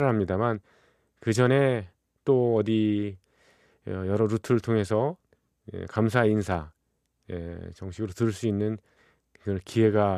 합니다만, 그 전에 또 어디 여러 루트를 통해서 감사 인사, 정식으로 들을 수 있는 기회가